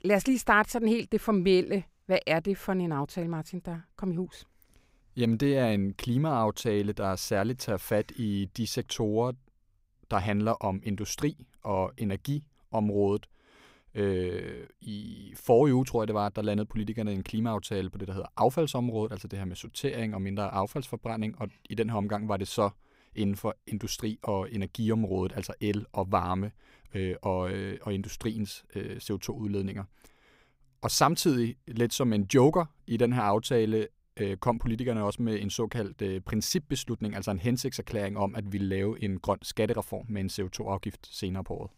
lad os lige starte sådan helt det formelle. Hvad er det for en aftale, Martin, der kom i hus? jamen det er en klimaaftale, der særligt tager fat i de sektorer, der handler om industri- og energiområdet. Øh, I forrige uge, tror jeg, det var, der landede politikerne en klimaaftale på det, der hedder affaldsområdet, altså det her med sortering og mindre affaldsforbrænding, og i den her omgang var det så inden for industri- og energiområdet, altså el og varme øh, og, øh, og industriens øh, CO2-udledninger. Og samtidig lidt som en joker i den her aftale kom politikerne også med en såkaldt principbeslutning, altså en hensigtserklæring om at vi vil lave en grøn skattereform med en CO2 afgift senere på året.